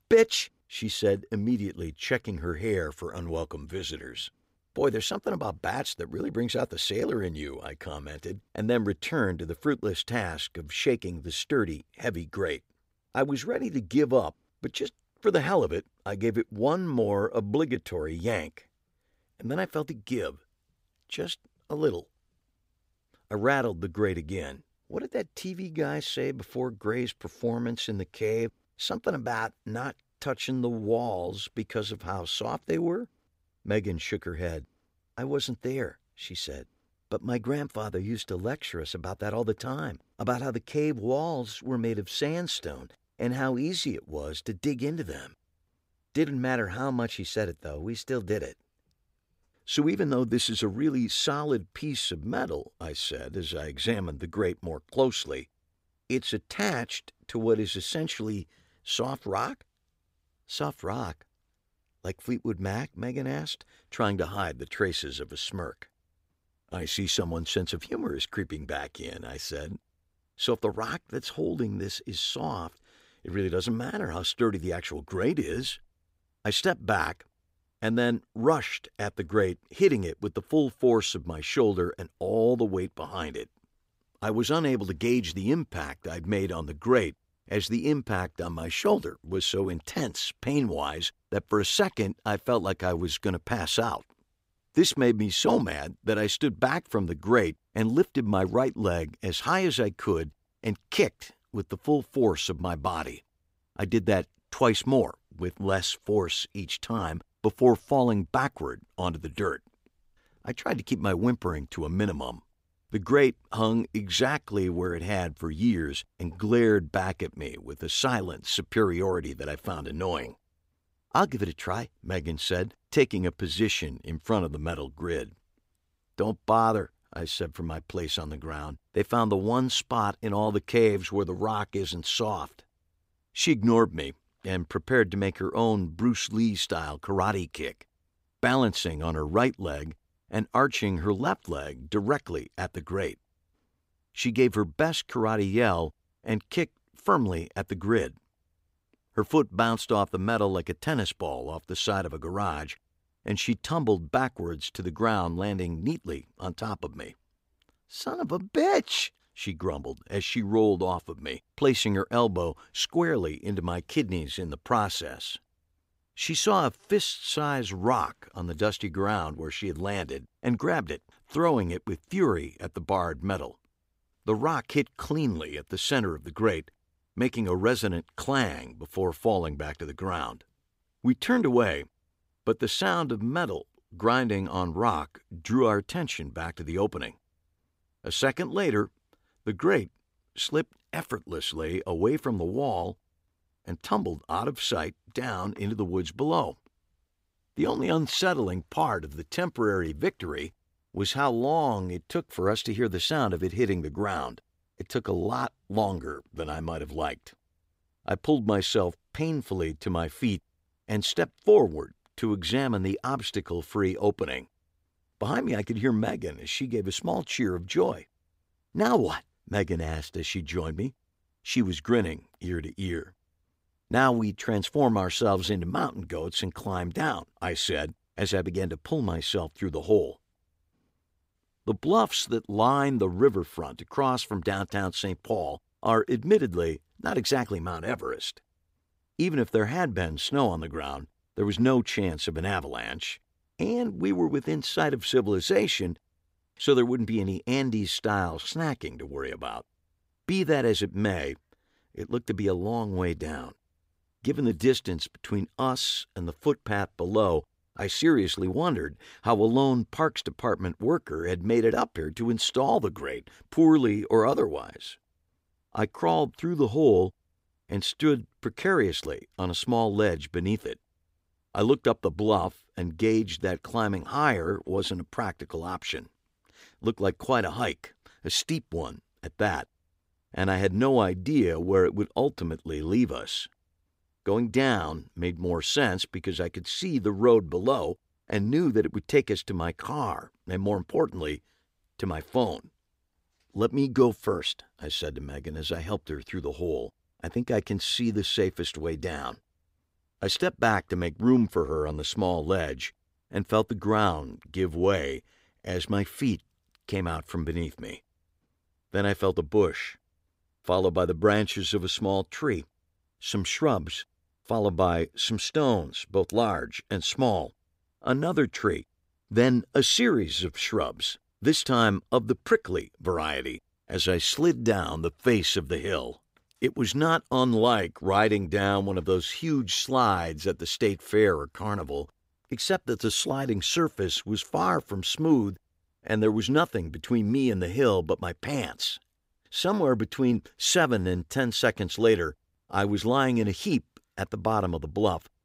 bitch! she said, immediately checking her hair for unwelcome visitors. Boy, there's something about bats that really brings out the sailor in you, I commented, and then returned to the fruitless task of shaking the sturdy, heavy grate. I was ready to give up, but just for the hell of it, I gave it one more obligatory yank, and then I felt it give, just a little. I rattled the grate again. What did that TV guy say before Gray's performance in the cave? Something about not touching the walls because of how soft they were? Megan shook her head. I wasn't there, she said. But my grandfather used to lecture us about that all the time, about how the cave walls were made of sandstone and how easy it was to dig into them. Didn't matter how much he said it, though, we still did it. So even though this is a really solid piece of metal, I said as I examined the grate more closely, it's attached to what is essentially soft rock? Soft rock. Like Fleetwood Mac? Megan asked, trying to hide the traces of a smirk. I see someone's sense of humor is creeping back in, I said. So if the rock that's holding this is soft, it really doesn't matter how sturdy the actual grate is. I stepped back and then rushed at the grate, hitting it with the full force of my shoulder and all the weight behind it. I was unable to gauge the impact I'd made on the grate. As the impact on my shoulder was so intense, pain wise, that for a second I felt like I was going to pass out. This made me so mad that I stood back from the grate and lifted my right leg as high as I could and kicked with the full force of my body. I did that twice more, with less force each time, before falling backward onto the dirt. I tried to keep my whimpering to a minimum the grate hung exactly where it had for years and glared back at me with a silent superiority that i found annoying i'll give it a try megan said taking a position in front of the metal grid. don't bother i said from my place on the ground they found the one spot in all the caves where the rock isn't soft she ignored me and prepared to make her own bruce lee style karate kick balancing on her right leg. And arching her left leg directly at the grate. She gave her best karate yell and kicked firmly at the grid. Her foot bounced off the metal like a tennis ball off the side of a garage, and she tumbled backwards to the ground, landing neatly on top of me. Son of a bitch! she grumbled as she rolled off of me, placing her elbow squarely into my kidneys in the process. She saw a fist sized rock on the dusty ground where she had landed and grabbed it, throwing it with fury at the barred metal. The rock hit cleanly at the center of the grate, making a resonant clang before falling back to the ground. We turned away, but the sound of metal grinding on rock drew our attention back to the opening. A second later, the grate slipped effortlessly away from the wall. And tumbled out of sight down into the woods below. The only unsettling part of the temporary victory was how long it took for us to hear the sound of it hitting the ground. It took a lot longer than I might have liked. I pulled myself painfully to my feet and stepped forward to examine the obstacle free opening. Behind me, I could hear Megan as she gave a small cheer of joy. Now what? Megan asked as she joined me. She was grinning, ear to ear. Now we transform ourselves into mountain goats and climb down, I said as I began to pull myself through the hole. The bluffs that line the riverfront across from downtown St. Paul are admittedly not exactly Mount Everest. Even if there had been snow on the ground, there was no chance of an avalanche, and we were within sight of civilization, so there wouldn't be any Andes-style snacking to worry about. Be that as it may, it looked to be a long way down given the distance between us and the footpath below i seriously wondered how a lone parks department worker had made it up here to install the grate poorly or otherwise i crawled through the hole and stood precariously on a small ledge beneath it i looked up the bluff and gauged that climbing higher wasn't a practical option it looked like quite a hike a steep one at that and i had no idea where it would ultimately leave us Going down made more sense because I could see the road below and knew that it would take us to my car and, more importantly, to my phone. Let me go first, I said to Megan as I helped her through the hole. I think I can see the safest way down. I stepped back to make room for her on the small ledge and felt the ground give way as my feet came out from beneath me. Then I felt a bush, followed by the branches of a small tree, some shrubs, Followed by some stones, both large and small, another tree, then a series of shrubs, this time of the prickly variety, as I slid down the face of the hill. It was not unlike riding down one of those huge slides at the State Fair or Carnival, except that the sliding surface was far from smooth and there was nothing between me and the hill but my pants. Somewhere between seven and ten seconds later, I was lying in a heap. At the bottom of the bluff,